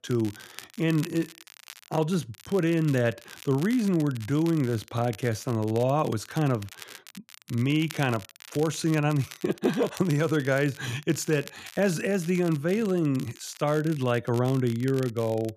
to in, in- I'll just put in that the reason we're doing this podcast on the law was kind of me kind of forcing it on the, on the other guys it's that as as the unveiling started like around a year ago